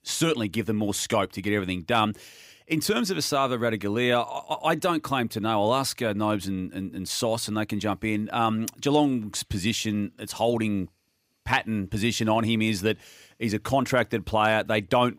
certainly give them more scope to get everything done. In terms of Asava Radigalia, I, I don't claim to know. I'll ask Nobes and Soss and they can jump in. Um, Geelong's position, its holding pattern position on him is that. He's a contracted player. They don't